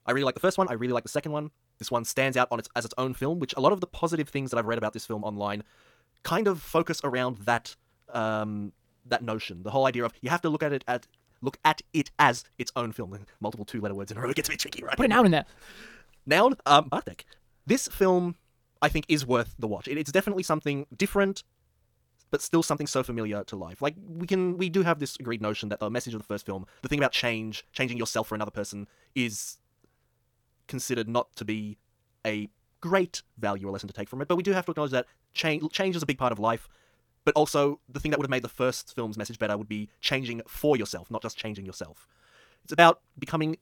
I really liked the first one, I really liked the second one. This one stands out on its as its own film, which a lot of the positive things that I've read about this film online kind of focus around that um, that notion, the whole idea of you have to look at it at, look at it as its own film. Multiple two-letter words in a row, it gets a bit tricky, right? Put there. a noun in there. Noun, um, Bartek. This film, I think, is worth the watch. It, it's definitely something different but still something so familiar to life like we can we do have this agreed notion that the message of the first film the thing about change changing yourself for another person is considered not to be a great value or lesson to take from it but we do have to acknowledge that change change is a big part of life but also the thing that would have made the first film's message better would be changing for yourself not just changing yourself it's about becoming